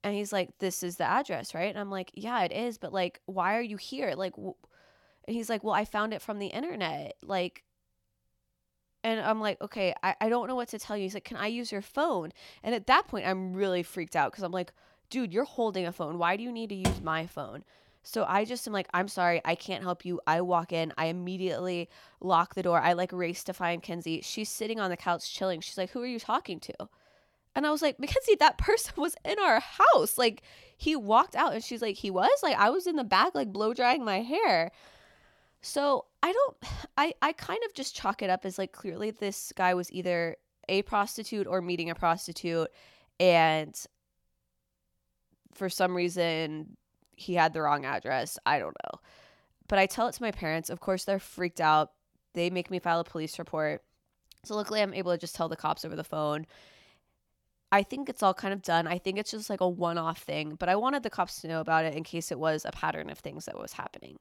and he's like this is the address right and I'm like yeah it is but like why are you here like and he's like, Well, I found it from the internet. Like, and I'm like, Okay, I, I don't know what to tell you. He's like, Can I use your phone? And at that point, I'm really freaked out because I'm like, Dude, you're holding a phone. Why do you need to use my phone? So I just am like, I'm sorry. I can't help you. I walk in. I immediately lock the door. I like race to find Kenzie. She's sitting on the couch chilling. She's like, Who are you talking to? And I was like, Because that person was in our house. Like, he walked out and she's like, He was? Like, I was in the back, like blow drying my hair so i don't i i kind of just chalk it up as like clearly this guy was either a prostitute or meeting a prostitute and for some reason he had the wrong address i don't know but i tell it to my parents of course they're freaked out they make me file a police report so luckily i'm able to just tell the cops over the phone i think it's all kind of done i think it's just like a one-off thing but i wanted the cops to know about it in case it was a pattern of things that was happening